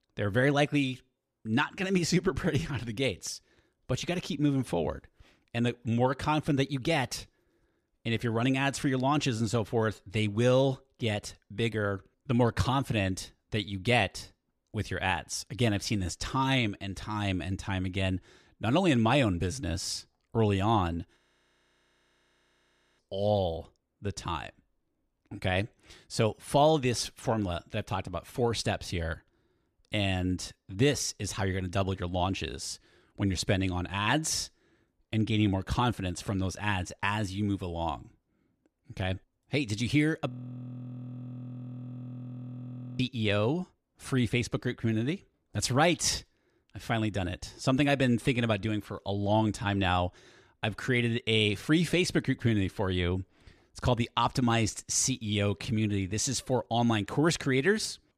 They're very likely not going to be super pretty out of the gates. But you got to keep moving forward. And the more confident that you get, and if you're running ads for your launches and so forth, they will get bigger. The more confident that you get with your ads. Again, I've seen this time and time and time again, not only in my own business early on, all the time. Okay. So follow this formula that I've talked about four steps here. And this is how you're going to double your launches. When you're spending on ads and gaining more confidence from those ads as you move along. Okay. Hey, did you hear about CEO free Facebook group community? That's right. I've finally done it. Something I've been thinking about doing for a long time now. I've created a free Facebook group community for you. It's called the Optimized CEO Community. This is for online course creators,